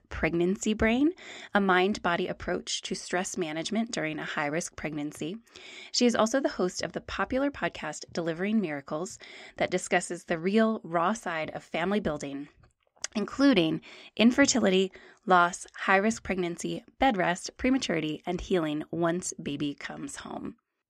pregnancy brain a mind-body approach to stress management during a high-risk pregnancy she is also the host of the popular podcast delivering miracles that discusses the real raw side of family building including infertility loss high-risk pregnancy bed rest prematurity and healing once baby comes home